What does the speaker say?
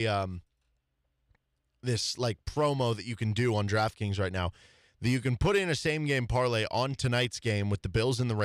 um, this like promo that you can do on DraftKings right now. That you can put in a same game parlay on tonight's game with the Bills and the